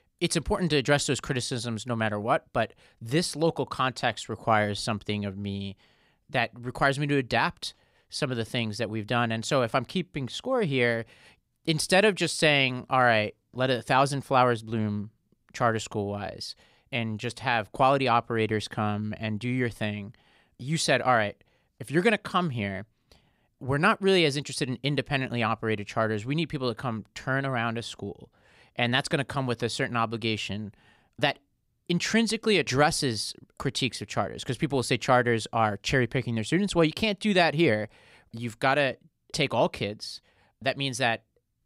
it's important to address those criticisms no matter what. But this local context requires something of me that requires me to adapt some of the things that we've done. And so, if I'm keeping score here, instead of just saying, all right, let a thousand flowers bloom charter school wise and just have quality operators come and do your thing. You said, All right, if you're going to come here, we're not really as interested in independently operated charters. We need people to come turn around a school. And that's going to come with a certain obligation that intrinsically addresses critiques of charters because people will say charters are cherry picking their students. Well, you can't do that here. You've got to take all kids. That means that.